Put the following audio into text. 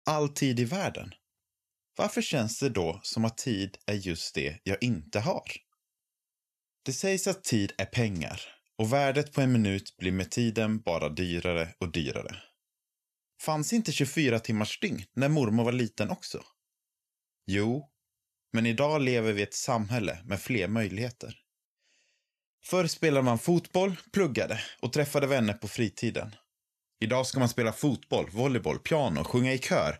all tid i världen. Varför känns det då som att tid är just det jag inte har? Det sägs att tid är pengar. Och värdet på en minut blir med tiden bara dyrare och dyrare. Fanns inte 24 timmars sting när mormor var liten också? Jo, men idag lever vi i ett samhälle med fler möjligheter. Förr spelade man fotboll, pluggade och träffade vänner på fritiden. Idag ska man spela fotboll, volleyboll, piano, sjunga i kör,